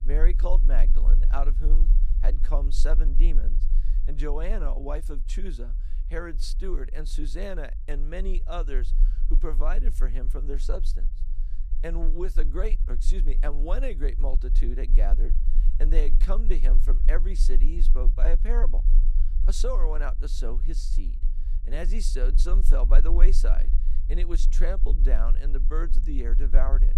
called Magdalene, out of whom had come seven demons, and Joanna, a wife of Chuza, Herod's steward, and Susanna, and many others who provided for him from their substance and with a great or excuse me and when a great multitude had gathered and they had come to him from every city he spoke by a parable. a sower went out to sow his seed and as he sowed some fell by the wayside and it was trampled down and the birds of the air devoured